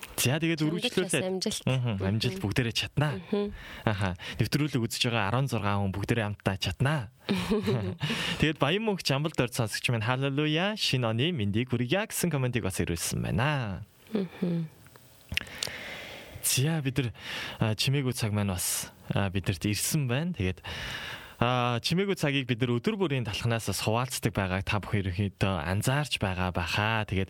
Тия тийгээд үргэлжлүүлээ. Амжилт. Амжилт бүгдээрээ чаднаа. Ахаа. Нөтрүүлэг үзэж байгаа 16 хүн бүгдээрээ хамтдаа чаднаа. Тэгэд баянмөнх замбалд дөр цагсч минь халлелуя шин оны миний гүри реакц комментиг охирсэн мэнэ. Мхм. Тия бид нар чимегүү цаг маань бас бидэрт ирсэн байна. Тэгээд А Чмегү цагийг бид нөдр бүрийн талхнаас сувалцдаг байгааг та бүхэн ихэд анзарч байгаа байхаа. Тэгээд